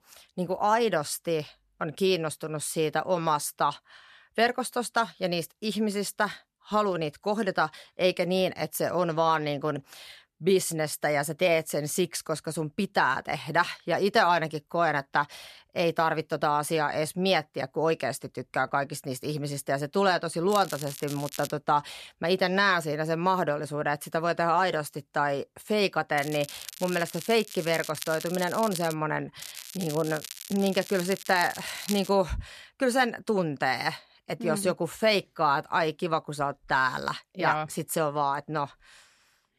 niin kuin aidosti on kiinnostunut siitä omasta verkostosta ja niistä ihmisistä, haluan niitä kohdata, eikä niin, että se on vaan... Niin kuin bisnestä ja se teet sen siksi, koska sun pitää tehdä ja itse ainakin koen, että ei tarvitse asia, tota asiaa edes miettiä, kun oikeasti tykkää kaikista niistä ihmisistä ja se tulee tosi luontaisesti, mutta tota, mä itse näen siinä sen mahdollisuuden, että sitä voi tehdä aidosti tai feikaten, niin mun mielestä feikkiverkostoituminen on semmoinen, niin minkä kyllä sitten niin kun, kyllä sen tuntee, että jos joku feikkaa, että ai kiva kun sä oot täällä ja sitten se on vaan, että no